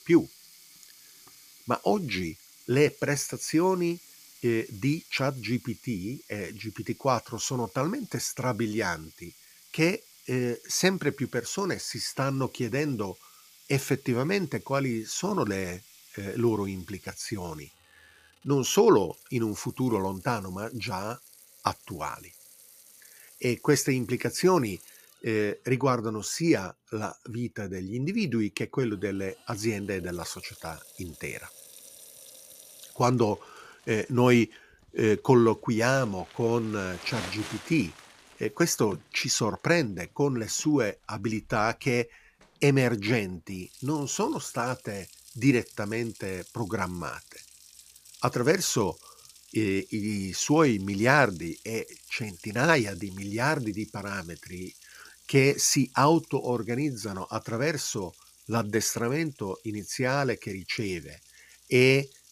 più. Ma oggi le prestazioni eh, di ChatGPT e GPT4 sono talmente strabilianti che eh, sempre più persone si stanno chiedendo effettivamente quali sono le eh, loro implicazioni, non solo in un futuro lontano ma già attuali. E queste implicazioni eh, riguardano sia la vita degli individui che quella delle aziende e della società intera. Quando eh, noi eh, colloquiamo con ChatGPT, eh, questo ci sorprende con le sue abilità che emergenti non sono state direttamente programmate. Attraverso eh, i suoi miliardi e centinaia di miliardi di parametri che si auto-organizzano attraverso l'addestramento iniziale che riceve e